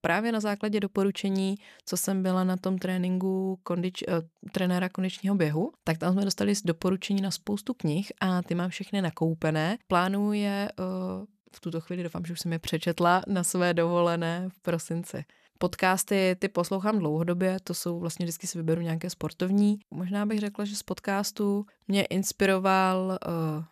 Právě na základě doporučení, co jsem byla na tom tréninku kondič, uh, trenéra konečního běhu, tak tam jsme dostali doporučení na spoustu knih a ty mám všechny nakoupené. Plánuje je uh, v tuto chvíli, doufám, že už jsem je přečetla na své dovolené v prosinci. Podcasty, ty poslouchám dlouhodobě, to jsou vlastně, vždycky si vyberu nějaké sportovní. Možná bych řekla, že z podcastu mě inspiroval